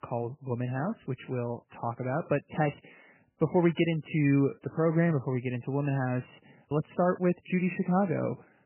called Woman House, which we'll talk about. But Tess, before we get into the program, before we get into Woman House, let's start with Judy Chicago.